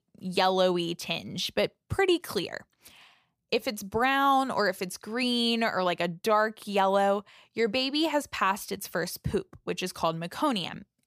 yellowy tinge, but pretty clear. If it's brown or if it's green or like a dark yellow, your baby has passed its first poop, which is called meconium,